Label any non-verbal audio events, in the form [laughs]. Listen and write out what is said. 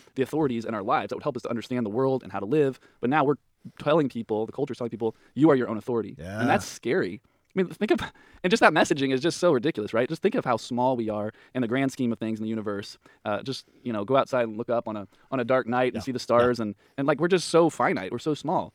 the authorities in our lives that would help us to understand the world and how to live. But now we're telling people, the culture is telling people, you are your own authority. Yeah. And that's scary. I mean, think of. [laughs] And just that messaging is just so ridiculous, right? Just think of how small we are in the grand scheme of things in the universe. Uh, just you know, go outside and look up on a on a dark night and yeah. see the stars, yeah. and, and like we're just so finite. We're so small.